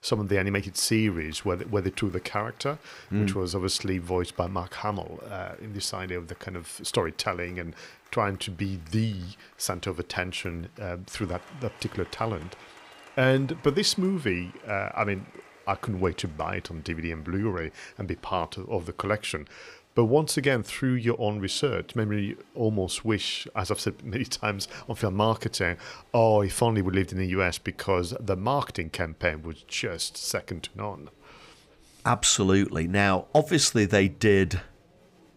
some of the animated series, whether whether to the character, mm. which was obviously voiced by Mark Hamill, uh, in this idea of the kind of storytelling and trying to be the center of attention uh, through that, that particular talent. And, but this movie, uh, I mean, I couldn't wait to buy it on DVD and Blu ray and be part of, of the collection. But once again, through your own research, maybe you almost wish, as I've said many times on film marketing, oh, if only we lived in the US because the marketing campaign was just second to none. Absolutely. Now, obviously, they did